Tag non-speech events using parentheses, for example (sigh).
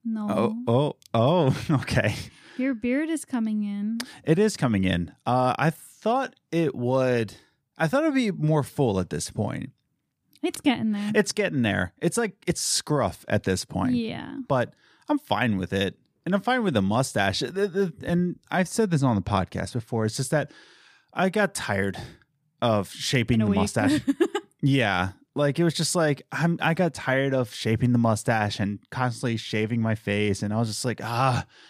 No. Oh, oh, oh, okay. Your beard is coming in. It is coming in. Uh, I thought it would. I thought it'd be more full at this point. It's getting there. It's getting there. It's like it's scruff at this point. Yeah, but I'm fine with it. And I'm fine with the mustache. And I've said this on the podcast before. It's just that I got tired of shaping a the week. mustache. (laughs) yeah, like it was just like I'm. I got tired of shaping the mustache and constantly shaving my face. And I was just like, ah,